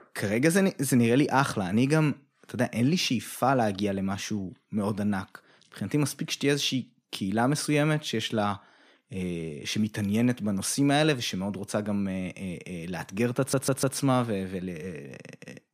כרגע זה, זה נראה לי אחלה אני גם אתה יודע, אין לי שאיפה להגיע למשהו מאוד ענק מבחינתי מספיק שתהיה איזושהי קהילה מסוימת שיש לה. שמתעניינת בנושאים האלה ושמאוד רוצה גם לאתגר את עצמה